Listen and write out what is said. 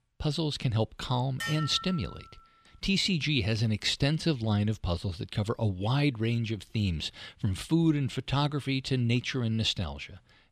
puzzles can help calm and stimulate. TCG has an extensive line of puzzles that cover a wide range of themes, from food and photography to nature and nostalgia,